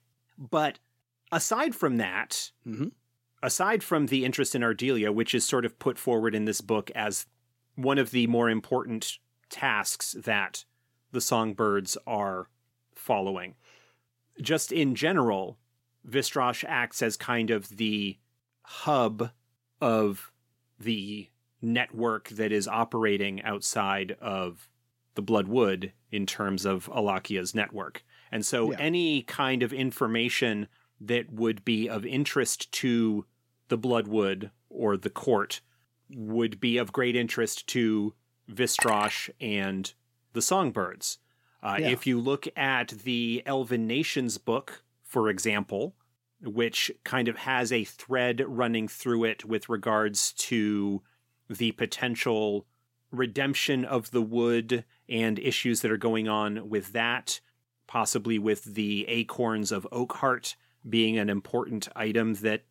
But aside from that, mm-hmm. aside from the interest in Ardelia, which is sort of put forward in this book as one of the more important tasks that the Songbirds are following, just in general, Vistrash acts as kind of the Hub of the network that is operating outside of the Bloodwood in terms of Alakia's network. And so yeah. any kind of information that would be of interest to the Bloodwood or the court would be of great interest to Vistrosh and the Songbirds. Uh, yeah. If you look at the Elven Nations book, for example, which kind of has a thread running through it with regards to the potential redemption of the wood and issues that are going on with that, possibly with the acorns of Oakheart being an important item that